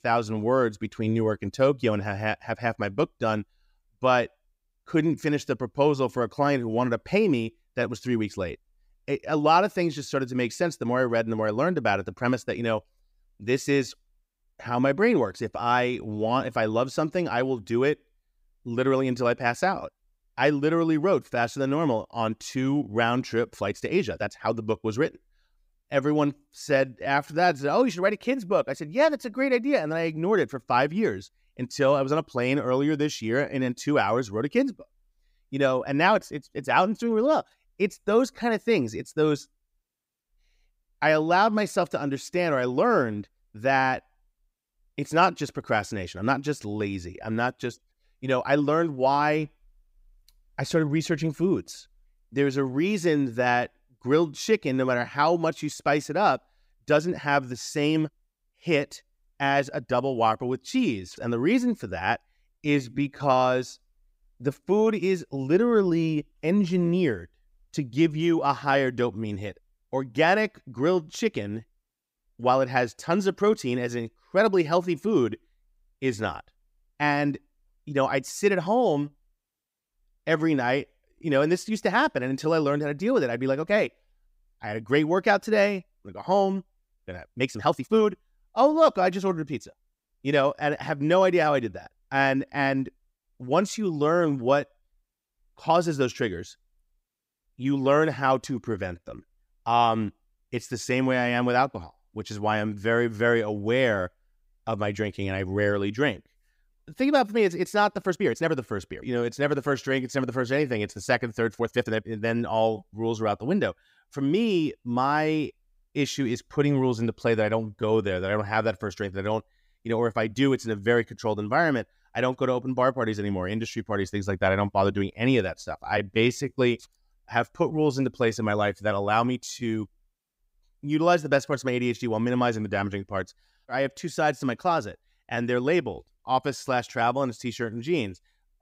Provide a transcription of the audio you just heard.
words between Newark and Tokyo and have half my book done, but couldn't finish the proposal for a client who wanted to pay me that was three weeks late. A lot of things just started to make sense the more I read and the more I learned about it. The premise that, you know, this is how my brain works. If I want, if I love something, I will do it literally until I pass out. I literally wrote faster than normal on two round trip flights to Asia. That's how the book was written everyone said after that oh you should write a kids book i said yeah that's a great idea and then i ignored it for five years until i was on a plane earlier this year and in two hours wrote a kids book you know and now it's, it's, it's out and it's doing really well it's those kind of things it's those i allowed myself to understand or i learned that it's not just procrastination i'm not just lazy i'm not just you know i learned why i started researching foods there's a reason that Grilled chicken, no matter how much you spice it up, doesn't have the same hit as a double whopper with cheese. And the reason for that is because the food is literally engineered to give you a higher dopamine hit. Organic grilled chicken, while it has tons of protein as an incredibly healthy food, is not. And, you know, I'd sit at home every night you know and this used to happen and until i learned how to deal with it i'd be like okay i had a great workout today i'm gonna go home I'm gonna make some healthy food oh look i just ordered a pizza you know and I have no idea how i did that and and once you learn what causes those triggers you learn how to prevent them um, it's the same way i am with alcohol which is why i'm very very aware of my drinking and i rarely drink Think about it for me, it's it's not the first beer. It's never the first beer. You know, it's never the first drink, it's never the first anything. It's the second, third, fourth, fifth, and then all rules are out the window. For me, my issue is putting rules into play that I don't go there, that I don't have that first drink, that I don't, you know, or if I do, it's in a very controlled environment. I don't go to open bar parties anymore, industry parties, things like that. I don't bother doing any of that stuff. I basically have put rules into place in my life that allow me to utilize the best parts of my ADHD while minimizing the damaging parts. I have two sides to my closet and they're labeled. Office slash travel in his t shirt and jeans.